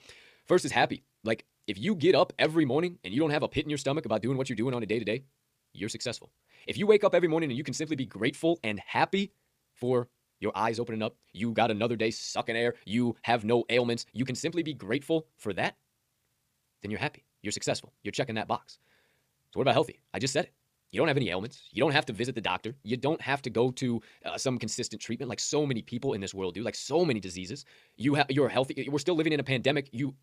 first is happy, like. If you get up every morning and you don't have a pit in your stomach about doing what you're doing on a day to day, you're successful. If you wake up every morning and you can simply be grateful and happy for your eyes opening up, you got another day sucking air, you have no ailments, you can simply be grateful for that, then you're happy. You're successful. You're checking that box. So, what about healthy? I just said it. You don't have any ailments. You don't have to visit the doctor. You don't have to go to uh, some consistent treatment like so many people in this world do, like so many diseases. You ha- you're healthy. We're still living in a pandemic. You